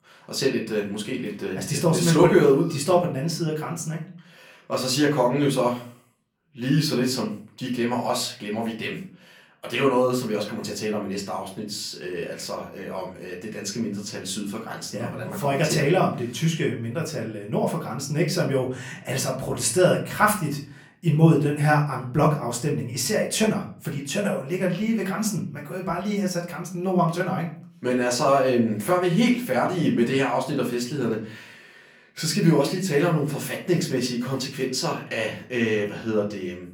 og ser lidt, måske lidt, altså, lidt slukkøret ud. De står på den anden side af grænsen, ikke? Og så siger kongen jo så, lige så lidt som de glemmer os, glemmer vi dem. Og det er jo noget, som vi også kommer til at tale om i næste afsnit, øh, altså øh, om øh, det danske mindretal syd for grænsen. Ja, og for ikke til. at tale om det tyske mindretal øh, nord for grænsen, ikke, som jo altså protesterede kraftigt imod den her Ang blok afstemning især i Tønder, fordi Tønder jo ligger lige ved grænsen. Man kunne jo bare lige have sat grænsen nord om Tønder, ikke? Men altså, øh, før vi er helt færdige med det her afsnit og af festlighederne, så skal vi jo også lige tale om nogle forfatningsmæssige konsekvenser af, øh, hvad hedder det